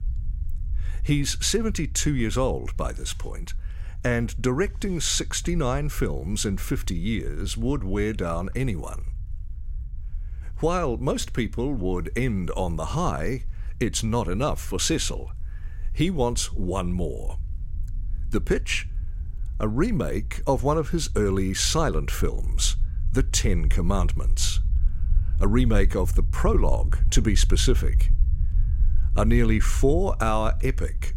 He's 72 years old by this point, and directing 69 films in 50 years would wear down anyone. While most people would end on the high, it's not enough for Cecil. He wants one more. The pitch? A remake of one of his early silent films. The Ten Commandments. A remake of the prologue, to be specific. A nearly four hour epic